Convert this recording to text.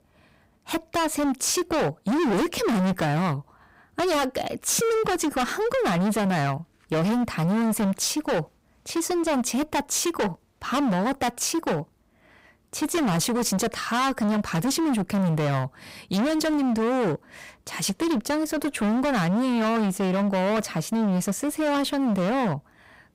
했다 셈 치고 이거 왜 이렇게 많을까요? 아니 치는 거지 그거 한건 아니잖아요. 여행 다녀온 셈 치고 치순잔치 했다 치고, 밥 먹었다 치고, 치지 마시고 진짜 다 그냥 받으시면 좋겠는데요. 이면정 님도 자식들 입장에서도 좋은 건 아니에요. 이제 이런 거 자신을 위해서 쓰세요 하셨는데요.